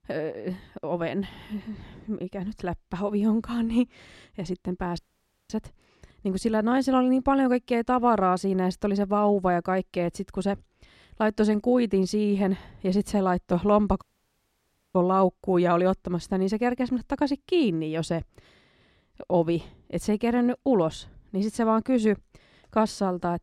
ö, oven, mikä nyt läppähovi onkaan, niin. ja sitten pääset niin sillä naisella oli niin paljon kaikkea tavaraa siinä ja sitten oli se vauva ja kaikkea, että sitten kun se laittoi sen kuitin siihen ja sitten se laittoi lompakon laukkuun ja oli ottamassa sitä, niin se kerkeisi takasi takaisin kiinni jo se ovi, että se ei kerännyt ulos. Niin sitten se vaan kysyi kassalta,